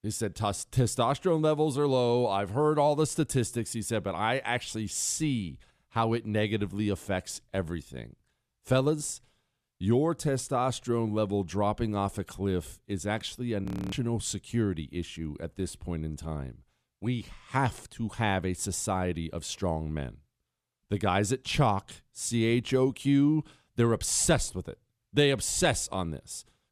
He said, Test- "Testosterone levels are low." I've heard all the statistics. He said, "But I actually see." How it negatively affects everything. Fellas, your testosterone level dropping off a cliff is actually a national security issue at this point in time. We have to have a society of strong men. The guys at Chalk, C H O Q, they're obsessed with it. They obsess on this.